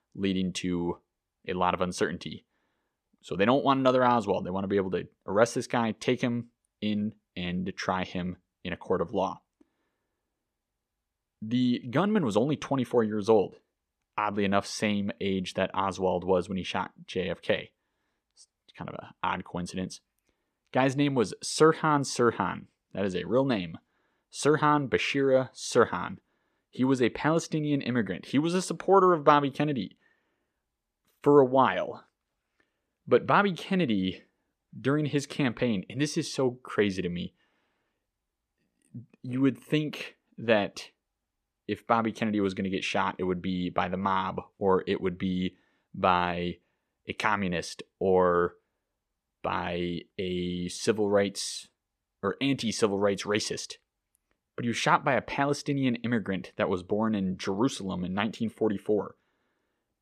leading to a lot of uncertainty so they don't want another Oswald. They want to be able to arrest this guy, take him in, and try him in a court of law. The gunman was only 24 years old. Oddly enough, same age that Oswald was when he shot JFK. It's kind of an odd coincidence. The guy's name was Sirhan Sirhan. That is a real name. Sirhan Bashira Sirhan. He was a Palestinian immigrant. He was a supporter of Bobby Kennedy for a while. But Bobby Kennedy, during his campaign, and this is so crazy to me, you would think that if Bobby Kennedy was going to get shot, it would be by the mob or it would be by a communist or by a civil rights or anti civil rights racist. But he was shot by a Palestinian immigrant that was born in Jerusalem in